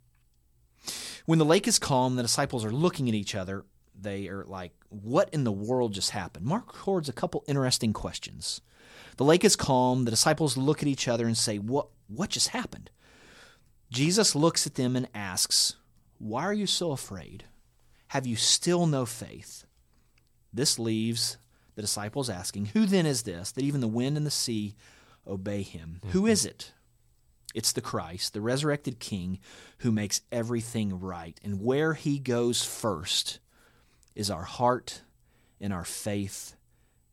When the lake is calm, the disciples are looking at each other. They are like, What in the world just happened? Mark records a couple interesting questions. The lake is calm. The disciples look at each other and say, What, what just happened? Jesus looks at them and asks, Why are you so afraid? Have you still no faith? This leaves the disciples asking, Who then is this that even the wind and the sea obey him? Who is it? It's the Christ, the resurrected King, who makes everything right. And where he goes first is our heart and our faith